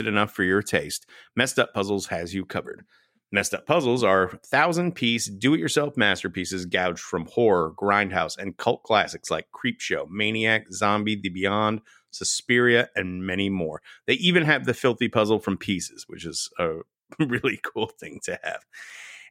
enough for your taste, messed up puzzles has you covered. Messed Up Puzzles are thousand-piece do-it-yourself masterpieces gouged from horror, grindhouse, and cult classics like Creepshow, Maniac, Zombie, The Beyond. Suspiria, and many more. They even have the filthy puzzle from Pieces, which is a really cool thing to have.